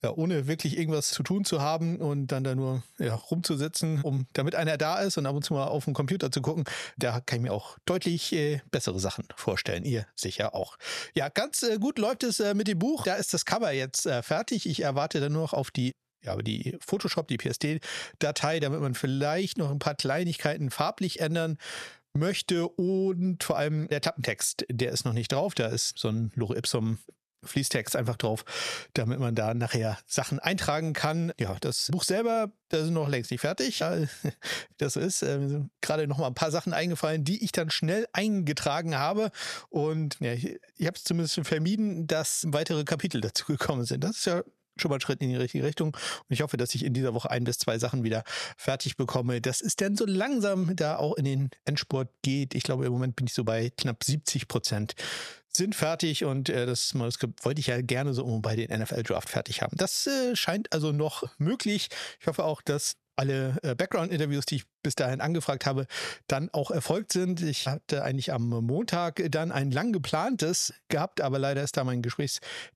ohne wirklich irgendwas zu tun zu haben und dann da nur ja, rumzusitzen, um damit einer da ist und ab und zu mal auf den Computer zu gucken. Da kann ich mir auch deutlich äh, bessere Sachen vorstellen. Ihr sicher auch. Ja, ganz äh, gut läuft es äh, mit dem Buch. Da ist das Cover jetzt äh, fertig. Ich erwarte dann nur noch auf die ja, die Photoshop, die PSD Datei, damit man vielleicht noch ein paar Kleinigkeiten farblich ändern möchte und vor allem der Tappentext, der ist noch nicht drauf, da ist so ein Lorem Ipsum Fließtext einfach drauf, damit man da nachher Sachen eintragen kann. Ja, das Buch selber, das ist noch längst nicht fertig. Das ist äh, gerade noch mal ein paar Sachen eingefallen, die ich dann schnell eingetragen habe und ja, ich, ich habe es zumindest vermieden, dass weitere Kapitel dazu gekommen sind. Das ist ja schon mal ein Schritt in die richtige Richtung. Und ich hoffe, dass ich in dieser Woche ein bis zwei Sachen wieder fertig bekomme, dass es dann so langsam da auch in den Endsport geht. Ich glaube, im Moment bin ich so bei knapp 70 Prozent sind fertig. Und das Manuskript wollte ich ja gerne so bei den NFL-Draft fertig haben. Das scheint also noch möglich. Ich hoffe auch, dass. Alle Background-Interviews, die ich bis dahin angefragt habe, dann auch erfolgt sind. Ich hatte eigentlich am Montag dann ein lang geplantes gehabt, aber leider ist da mein